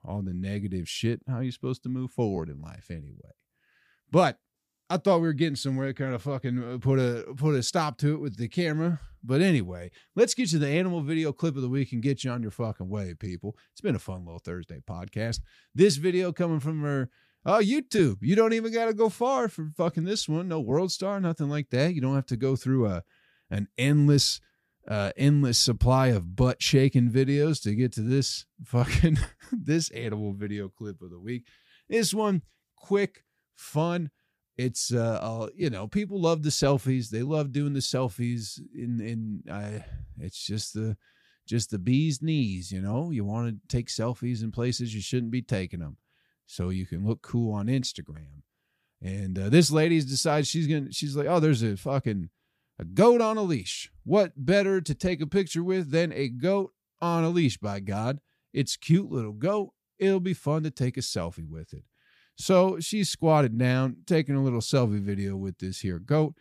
all the negative shit how are you supposed to move forward in life anyway but i thought we were getting somewhere to kind of fucking put a put a stop to it with the camera but anyway let's get you the animal video clip of the week and get you on your fucking way people it's been a fun little thursday podcast this video coming from her oh uh, youtube you don't even gotta go far from fucking this one no world star nothing like that you don't have to go through a an endless uh, endless supply of butt shaking videos to get to this fucking this edible video clip of the week. This one, quick, fun. It's uh, uh, you know, people love the selfies. They love doing the selfies. In in, I, uh, it's just the, just the bee's knees. You know, you want to take selfies in places you shouldn't be taking them, so you can look cool on Instagram. And uh, this lady decides she's gonna. She's like, oh, there's a fucking a goat on a leash what better to take a picture with than a goat on a leash by god it's cute little goat it'll be fun to take a selfie with it so she's squatted down taking a little selfie video with this here goat